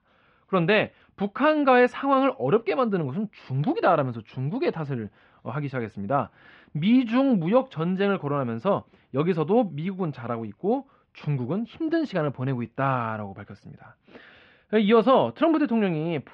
그런데 북한과의 상황을 어렵게 만드는 것은 중국이다. 라면서 중국의 탓을 하기 시작했습니다. 미중 무역 전쟁을 거론하면서 여기서도 미국은 잘하고 있고 중국은 힘든 시간을 보내고 있다라고 밝혔습니다. 이어서 트럼프 대통령이